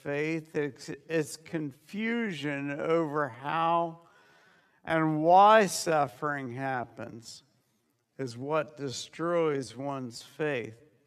faith. It's, it's confusion over how and why suffering happens is what destroys one's faith.